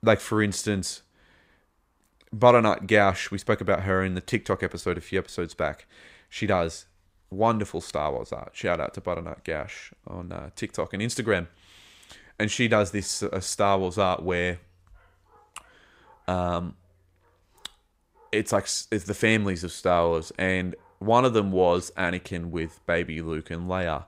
like for instance, Butternut Gash. We spoke about her in the TikTok episode a few episodes back. She does wonderful Star Wars art. Shout out to Butternut Gash on uh, TikTok and Instagram and she does this uh, star wars art where um, it's like it's the families of star wars and one of them was anakin with baby luke and leia